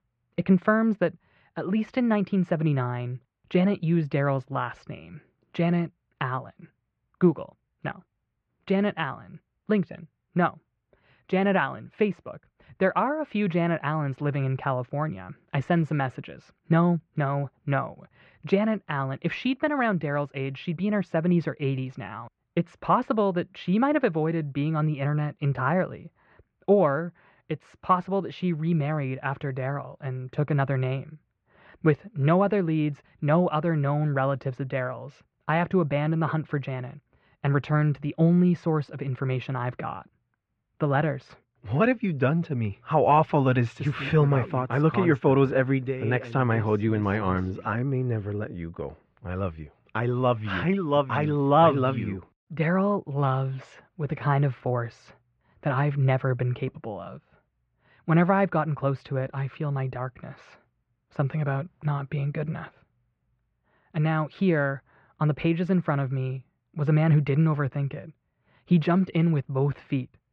It confirms that, at least in 1979, Janet used Daryl's last name. Janet Allen. Google? No. Janet Allen? LinkedIn? No. Janet Allen? Facebook? There are a few Janet Allens living in California. I send some messages. No, no, no. Janet Allen, if she'd been around Daryl's age, she'd be in her 70s or 80s now it's possible that she might have avoided being on the internet entirely. or it's possible that she remarried after daryl and took another name. with no other leads, no other known relatives of daryl's, i have to abandon the hunt for janet and return to the only source of information i've got. the letters. what have you done to me? how awful it is to you. you fill my out. thoughts. i look constantly. at your photos every day. the next and time i hold you in see my, see. my arms, i may never let you go. i love you. i love you. i love you. i love you. I love you. Daryl loves with a kind of force that I've never been capable of. Whenever I've gotten close to it, I feel my darkness. Something about not being good enough. And now here, on the pages in front of me, was a man who didn't overthink it. He jumped in with both feet.